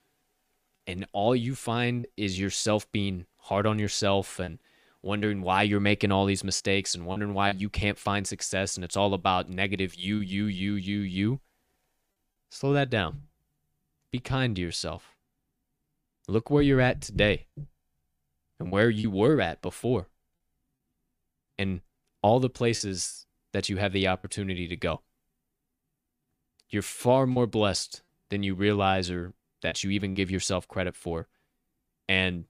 and all you find is yourself being hard on yourself and wondering why you're making all these mistakes and wondering why you can't find success, and it's all about negative you, you, you, you, you. you. Slow that down. Be kind to yourself. Look where you're at today and where you were at before, and all the places that you have the opportunity to go. You're far more blessed than you realize or that you even give yourself credit for. And